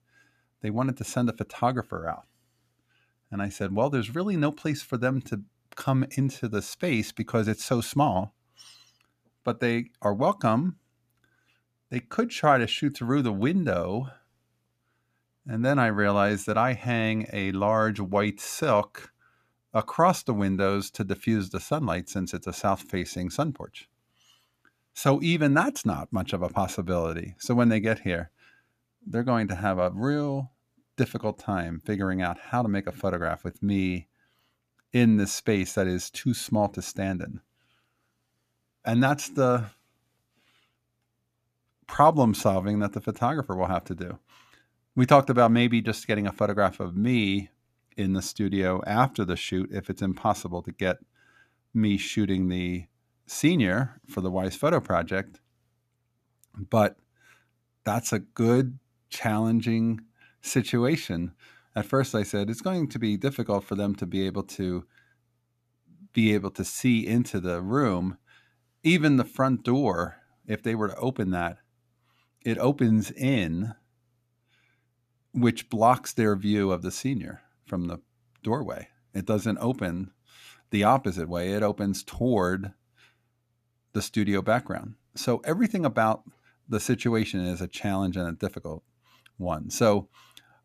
they wanted to send a photographer out. And I said, Well, there's really no place for them to come into the space because it's so small, but they are welcome. They could try to shoot through the window. And then I realized that I hang a large white silk across the windows to diffuse the sunlight since it's a south facing sun porch. So, even that's not much of a possibility. So, when they get here, they're going to have a real difficult time figuring out how to make a photograph with me in this space that is too small to stand in. And that's the problem solving that the photographer will have to do. We talked about maybe just getting a photograph of me in the studio after the shoot if it's impossible to get me shooting the senior for the wise photo project but that's a good challenging situation at first i said it's going to be difficult for them to be able to be able to see into the room even the front door if they were to open that it opens in which blocks their view of the senior from the doorway it doesn't open the opposite way it opens toward the studio background. so everything about the situation is a challenge and a difficult one. so